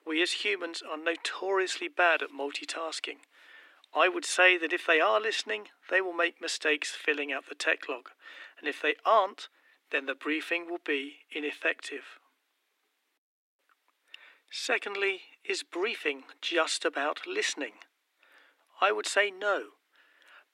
We as humans are notoriously bad at multitasking. I would say that if they are listening, they will make mistakes filling out the tech log, and if they aren't, then the briefing will be ineffective. Secondly, is briefing just about listening? I would say no.